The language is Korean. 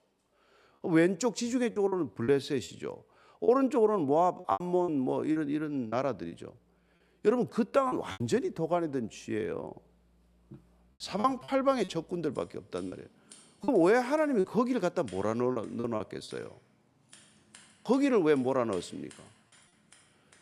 왼쪽 지중해 쪽으로는 블레셋이죠. 오른쪽으로는 모압, 암몬 뭐 이런 이런 나라들이죠. 여러분, 그 땅은 완전히 도가니던 쥐예요. 사방팔방에 적군들밖에 없단 말이에요. 그럼 왜 하나님이 거기를 갖다 몰아넣어 놓았겠어요? 거기를 왜 몰아넣었습니까?